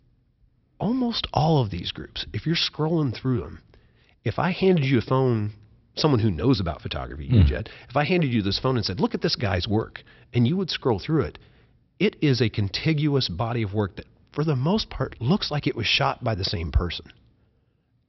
Almost all of these groups, if you're scrolling through them, if I handed you a phone, someone who knows about photography, mm. if I handed you this phone and said, look at this guy's work, and you would scroll through it, it is a contiguous body of work that, for the most part, looks like it was shot by the same person.